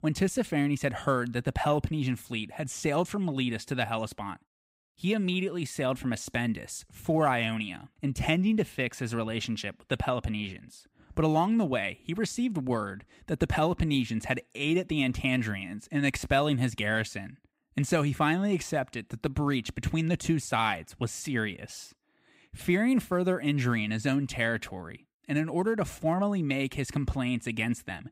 when Tissaphernes had heard that the Peloponnesian fleet had sailed from Miletus to the Hellespont, he immediately sailed from Aspendus for Ionia, intending to fix his relationship with the Peloponnesians. But along the way, he received word that the Peloponnesians had aided the Antandrians in expelling his garrison. And so he finally accepted that the breach between the two sides was serious. Fearing further injury in his own territory, and in order to formally make his complaints against them